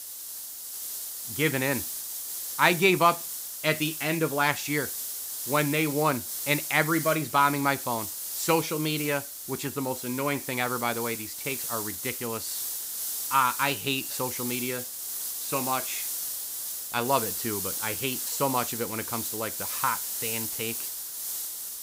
given in. I gave up at the end of last year when they won, and everybody's bombing my phone. Social media, which is the most annoying thing ever, by the way, these takes are ridiculous. Uh, I hate social media so much. I love it too, but I hate so much of it when it comes to like the hot fan take.